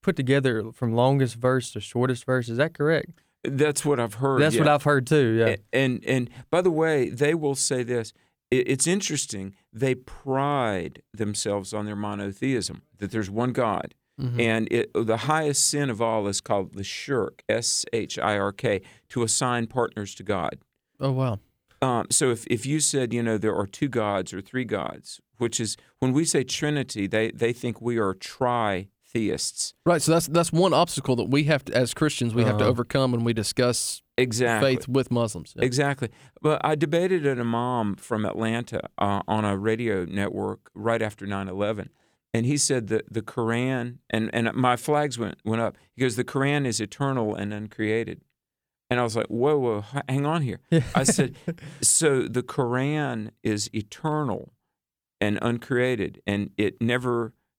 put together from longest verse to shortest verse? Is that correct? That's what I've heard. That's yeah. what I've heard too. Yeah. And, and and by the way, they will say this. It, it's interesting. They pride themselves on their monotheism that there's one God. Mm-hmm. And it, the highest sin of all is called the shirk, S H I R K, to assign partners to God. Oh, wow. Um, so if, if you said, you know, there are two gods or three gods, which is when we say Trinity, they, they think we are tritheists. Right. So that's that's one obstacle that we have to, as Christians, we uh-huh. have to overcome when we discuss exactly. faith with Muslims. Yeah. Exactly. But I debated an imam from Atlanta uh, on a radio network right after nine eleven. And he said that the Quran and, and my flags went, went up. He goes, the Quran is eternal and uncreated. And I was like, whoa, whoa, hang on here. I said, so the Quran is eternal and uncreated. And it never